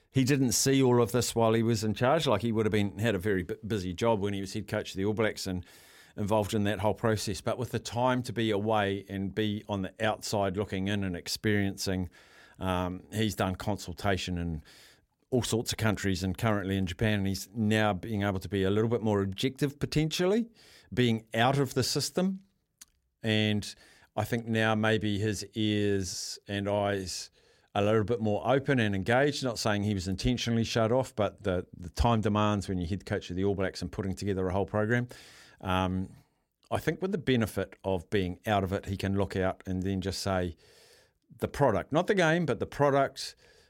he didn't see all of this while he was in charge. Like he would have been had a very busy job when he was head coach of the All Blacks and involved in that whole process. But with the time to be away and be on the outside looking in and experiencing. Um, he's done consultation in all sorts of countries and currently in japan and he's now being able to be a little bit more objective potentially being out of the system and i think now maybe his ears and eyes are a little bit more open and engaged not saying he was intentionally shut off but the, the time demands when you're head coach of the all blacks and putting together a whole program um, i think with the benefit of being out of it he can look out and then just say the product, not the game, but the product, uh,